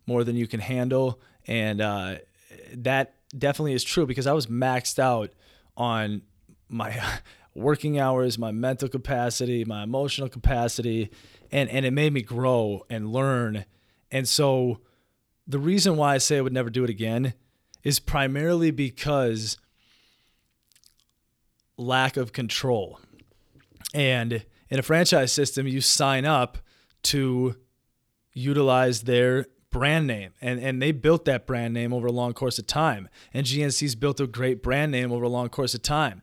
more than you can handle and uh, that definitely is true because i was maxed out on my working hours my mental capacity my emotional capacity and, and it made me grow and learn and so the reason why i say i would never do it again is primarily because lack of control and in a franchise system you sign up to utilize their brand name and, and they built that brand name over a long course of time and gnc's built a great brand name over a long course of time